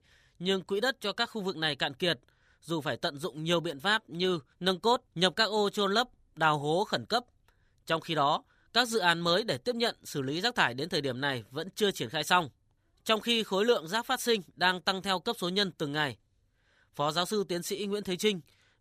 nhưng quỹ đất cho các khu vực này cạn kiệt, dù phải tận dụng nhiều biện pháp như nâng cốt, nhập các ô chôn lấp, đào hố khẩn cấp. Trong khi đó, các dự án mới để tiếp nhận xử lý rác thải đến thời điểm này vẫn chưa triển khai xong, trong khi khối lượng rác phát sinh đang tăng theo cấp số nhân từng ngày. Phó giáo sư tiến sĩ Nguyễn Thế Trinh,